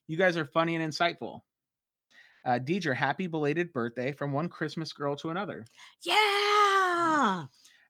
you guys are funny and insightful uh deidre happy belated birthday from one christmas girl to another yeah uh,